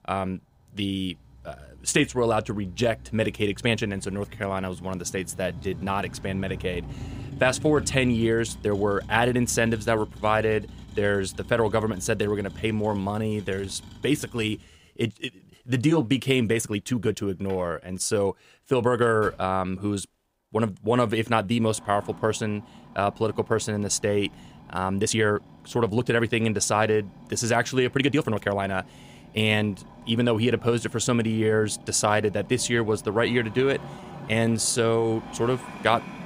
um, the uh, states were allowed to reject Medicaid expansion and so North Carolina was one of the states that did not expand Medicaid fast forward ten years there were added incentives that were provided there's the federal government said they were going to pay more money there's basically it, it the deal became basically too good to ignore and so Phil Berger um, who's one of, one of, if not the most powerful person, uh, political person in the state, um, this year sort of looked at everything and decided this is actually a pretty good deal for North Carolina. And even though he had opposed it for so many years, decided that this year was the right year to do it. And so sort of got